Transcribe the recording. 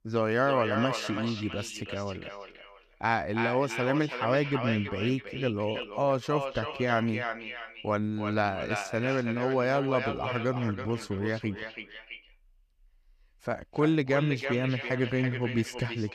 زيار ولا ماشي ايدي بس كده ولا آه اللي هو سلام الحواجب من بعيد كده اللي هو اه شفتك يعني ولا السلام اللي هو يلا بالاحجار من وهي فكل جام مش بيعمل حاجه غير ان هو